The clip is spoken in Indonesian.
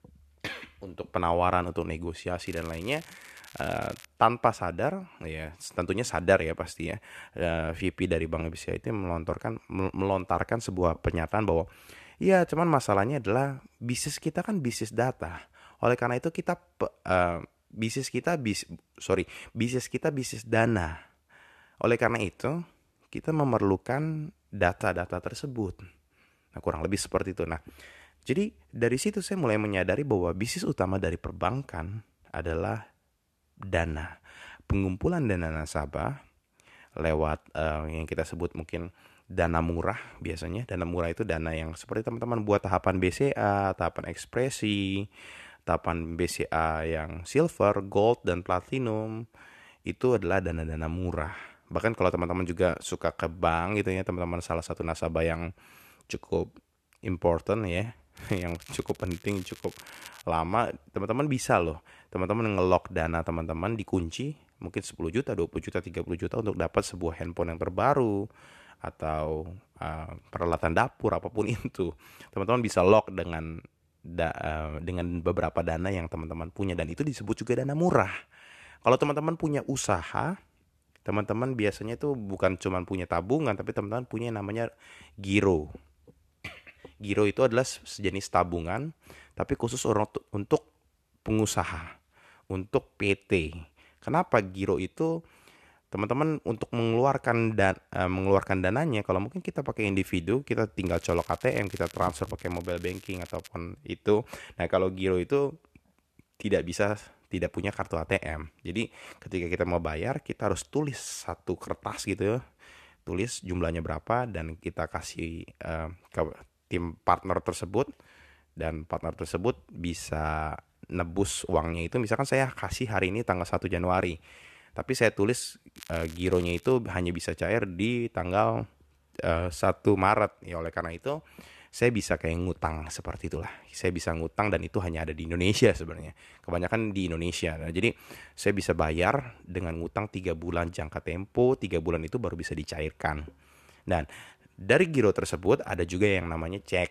untuk penawaran untuk negosiasi dan lainnya uh, tanpa sadar ya tentunya sadar ya pastinya uh, VP dari Bang Besia itu melontarkan melontarkan sebuah pernyataan bahwa ya cuman masalahnya adalah bisnis kita kan bisnis data oleh karena itu kita pe, uh, bisnis kita bis sorry bisnis kita bisnis dana oleh karena itu kita memerlukan data-data tersebut Kurang lebih seperti itu, nah. Jadi, dari situ saya mulai menyadari bahwa bisnis utama dari perbankan adalah dana. Pengumpulan dana nasabah lewat uh, yang kita sebut mungkin dana murah. Biasanya, dana murah itu dana yang seperti teman-teman buat tahapan BCA, tahapan ekspresi, tahapan BCA yang silver, gold, dan platinum. Itu adalah dana-dana murah. Bahkan, kalau teman-teman juga suka ke bank, gitu ya, teman-teman, salah satu nasabah yang cukup important ya yeah. yang cukup penting cukup lama teman-teman bisa loh teman-teman ngelok dana teman-teman dikunci mungkin 10 juta, 20 juta, 30 juta untuk dapat sebuah handphone yang terbaru atau uh, peralatan dapur apapun itu. Teman-teman bisa lock dengan da, uh, dengan beberapa dana yang teman-teman punya dan itu disebut juga dana murah. Kalau teman-teman punya usaha, teman-teman biasanya itu bukan cuma punya tabungan tapi teman-teman punya yang namanya giro. Giro itu adalah sejenis tabungan tapi khusus untuk pengusaha untuk PT. Kenapa giro itu teman-teman untuk mengeluarkan dan mengeluarkan dananya kalau mungkin kita pakai individu kita tinggal colok ATM kita transfer pakai mobile banking ataupun itu nah kalau giro itu tidak bisa tidak punya kartu ATM. Jadi ketika kita mau bayar kita harus tulis satu kertas gitu tulis jumlahnya berapa dan kita kasih eee uh, Tim partner tersebut... Dan partner tersebut bisa... Nebus uangnya itu... Misalkan saya kasih hari ini tanggal 1 Januari... Tapi saya tulis... E, gironya itu hanya bisa cair di tanggal... E, 1 Maret... Ya oleh karena itu... Saya bisa kayak ngutang seperti itulah... Saya bisa ngutang dan itu hanya ada di Indonesia sebenarnya... Kebanyakan di Indonesia... Nah, jadi saya bisa bayar dengan ngutang 3 bulan jangka tempo... 3 bulan itu baru bisa dicairkan... Dan dari giro tersebut ada juga yang namanya